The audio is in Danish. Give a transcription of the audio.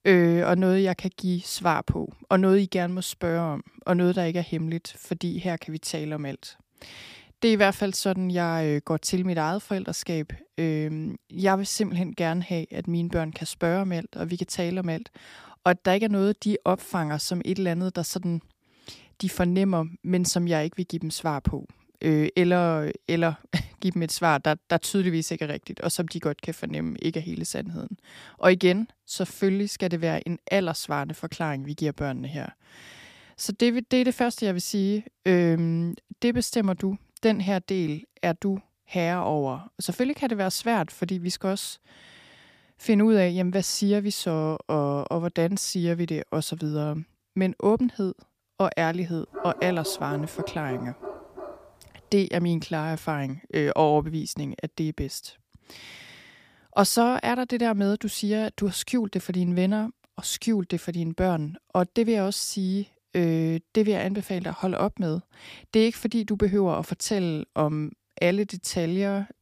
øh, Og noget jeg kan give svar på, og noget I gerne må spørge om, og noget der ikke er hemmeligt, fordi her kan vi tale om alt det er i hvert fald sådan, jeg går til mit eget forældreskab. Jeg vil simpelthen gerne have, at mine børn kan spørge om alt, og vi kan tale om alt. Og at der ikke er noget, de opfanger som et eller andet, der sådan, de fornemmer, men som jeg ikke vil give dem svar på. Eller, eller give dem et svar, der, der tydeligvis ikke er rigtigt, og som de godt kan fornemme ikke er hele sandheden. Og igen, selvfølgelig skal det være en allersvarende forklaring, vi giver børnene her. Så det, det er det første, jeg vil sige. Øhm, det bestemmer du. Den her del er du herre over. Og selvfølgelig kan det være svært, fordi vi skal også finde ud af, jamen hvad siger vi så og, og hvordan siger vi det og så videre. Men åbenhed og ærlighed og allersvarne forklaringer. Det er min klare erfaring øh, og overbevisning, at det er bedst. Og så er der det der med, at du siger, at du har skjult det for dine venner og skjult det for dine børn. Og det vil jeg også sige. Det vil jeg anbefale dig at holde op med. Det er ikke fordi du behøver at fortælle om alle detaljer